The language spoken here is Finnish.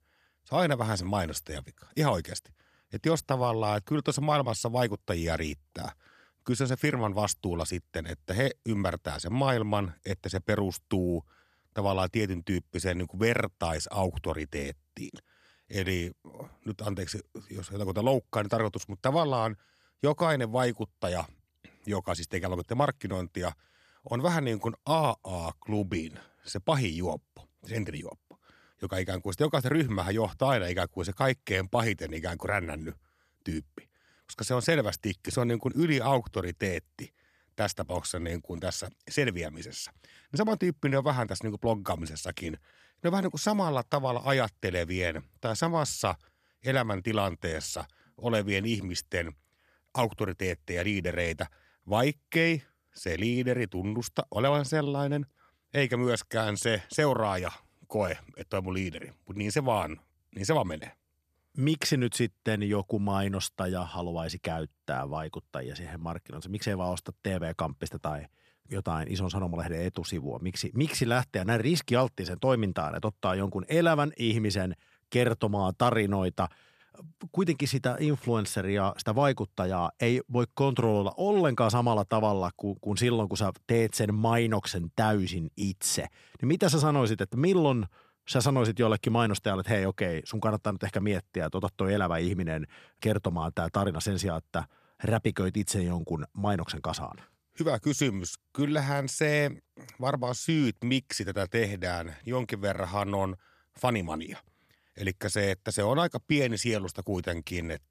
se on aina vähän sen mainostajavika. Ihan oikeasti. Että jos tavallaan, että kyllä tuossa maailmassa vaikuttajia riittää – kyllä se firman vastuulla sitten, että he ymmärtää sen maailman, että se perustuu tavallaan tietyn tyyppiseen niin vertaisauktoriteettiin. Eli nyt anteeksi, jos jotain loukkaa, niin tarkoitus, mutta tavallaan jokainen vaikuttaja, joka siis tekee markkinointia, on vähän niin kuin AA-klubin se pahin juoppo, se juoppo, joka ikään kuin sitten jokaisen ryhmähän johtaa aina ikään kuin se kaikkein pahiten ikään kuin rännännyt tyyppi koska se on selvästikin, se on niin kuin yli auktoriteetti tässä tapauksessa niin kuin tässä selviämisessä. Ne sama on vähän tässä niin kuin bloggaamisessakin. Ne on vähän niin kuin samalla tavalla ajattelevien tai samassa elämäntilanteessa olevien ihmisten auktoriteetteja ja liidereitä, vaikkei se liideri tunnusta olevan sellainen, eikä myöskään se seuraaja koe, että on liideri. Mutta niin se vaan, niin se vaan menee. Miksi nyt sitten joku mainostaja haluaisi käyttää vaikuttajia siihen markkinointiin? Miksi ei vaan osta TV-kamppista tai jotain ison sanomalehden etusivua? Miksi, miksi lähteä näin riskialttiiseen toimintaan, että ottaa jonkun elävän ihmisen kertomaan tarinoita. Kuitenkin sitä influenceria, sitä vaikuttajaa ei voi kontrolloida ollenkaan samalla tavalla kuin silloin, kun sä teet sen mainoksen täysin itse. Niin mitä sä sanoisit, että milloin. Sä sanoisit jollekin mainostajalle, että hei okei, sun kannattaa nyt ehkä miettiä, että ota toi elävä ihminen kertomaan tämä tarina sen sijaan, että räpiköit itse jonkun mainoksen kasaan. Hyvä kysymys. Kyllähän se varmaan syyt, miksi tätä tehdään, jonkin verran on fanimania. Eli se, että se on aika pieni sielusta kuitenkin,